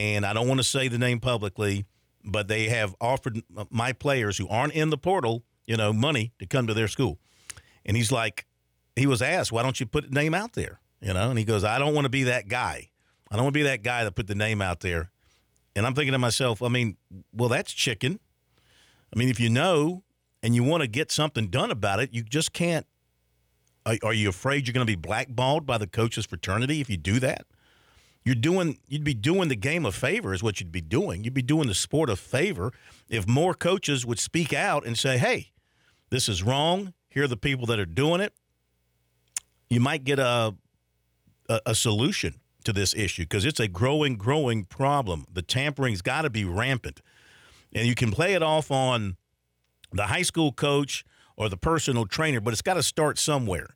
i don't want to say the name publicly but they have offered my players who aren't in the portal you know money to come to their school and he's like he was asked, "Why don't you put the name out there?" You know, and he goes, "I don't want to be that guy. I don't want to be that guy that put the name out there." And I'm thinking to myself, I mean, well that's chicken. I mean, if you know and you want to get something done about it, you just can't are, are you afraid you're going to be blackballed by the coaches' fraternity if you do that? You're doing you'd be doing the game a favor is what you'd be doing. You'd be doing the sport a favor if more coaches would speak out and say, "Hey, this is wrong. Here are the people that are doing it." You might get a, a solution to this issue because it's a growing, growing problem. The tampering's got to be rampant. And you can play it off on the high school coach or the personal trainer, but it's got to start somewhere.